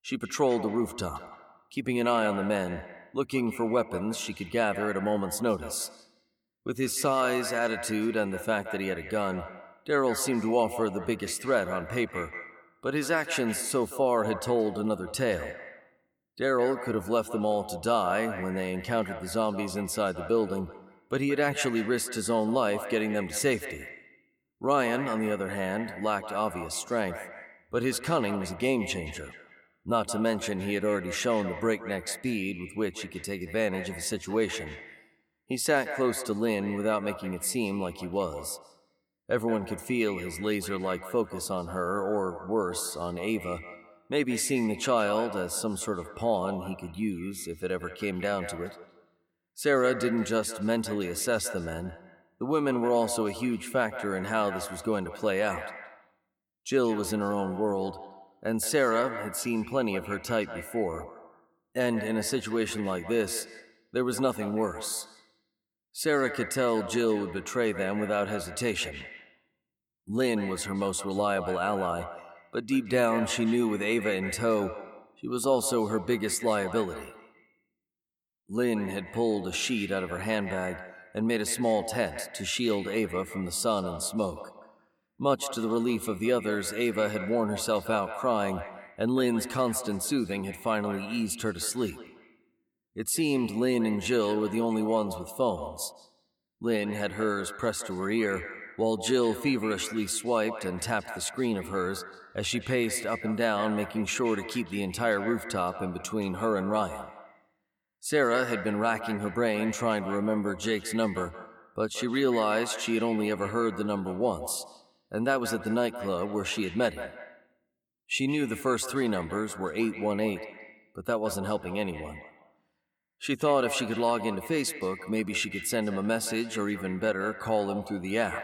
she patrolled the rooftop, keeping an eye on the men, looking for weapons she could gather at a moment's notice. With his size, attitude, and the fact that he had a gun, Darrell seemed to offer the biggest threat on paper. But his actions so far had told another tale. Darrell could have left them all to die when they encountered the zombies inside the building, but he had actually risked his own life getting them to safety. Ryan, on the other hand, lacked obvious strength, but his cunning was a game changer. Not to mention, he had already shown the breakneck speed with which he could take advantage of a situation. He sat close to Lynn without making it seem like he was. Everyone could feel his laser like focus on her, or worse, on Ava, maybe seeing the child as some sort of pawn he could use if it ever came down to it. Sarah didn't just mentally assess the men, the women were also a huge factor in how this was going to play out. Jill was in her own world, and Sarah had seen plenty of her type before. And in a situation like this, there was nothing worse. Sarah could tell Jill would betray them without hesitation. Lynn was her most reliable ally but deep down she knew with Ava in tow she was also her biggest liability Lynn had pulled a sheet out of her handbag and made a small tent to shield Ava from the sun and smoke much to the relief of the others Ava had worn herself out crying and Lynn's constant soothing had finally eased her to sleep it seemed Lynn and Jill were the only ones with phones Lynn had hers pressed to her ear while Jill feverishly swiped and tapped the screen of hers as she paced up and down, making sure to keep the entire rooftop in between her and Ryan. Sarah had been racking her brain trying to remember Jake's number, but she realized she had only ever heard the number once, and that was at the nightclub where she had met him. She knew the first three numbers were 818, but that wasn't helping anyone. She thought if she could log into Facebook, maybe she could send him a message or even better, call him through the